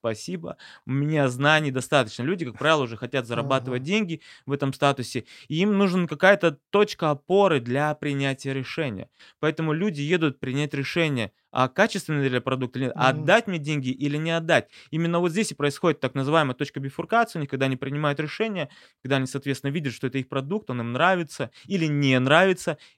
у меня знаний достаточно люди как правило уже хотят зарабатывать деньги в этом статусе и им нужен какая-то точка опоры для принятия решения поэтому люди едут принять решение о качественный продукт продукта отдать мне деньги или не отдать именно вот здесь и происходит так называемая точка бифуркации когда они принимают решение когда они соответственно видят что это их продукт он им нравится или не нравится